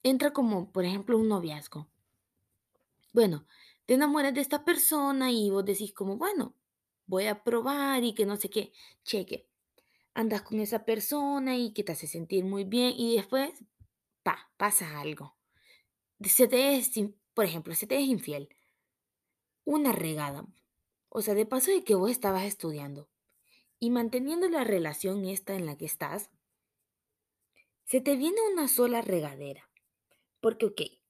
entra como, por ejemplo, un noviazgo. Bueno, te enamoras de esta persona y vos decís, como, bueno, voy a probar y que no sé qué, cheque. Andas con esa persona y que te hace sentir muy bien y después, pa, pasa algo. Se te es, por ejemplo, se te es infiel. Una regada. O sea, de paso de que vos estabas estudiando y manteniendo la relación esta en la que estás, se te viene una sola regadera. Porque, ok,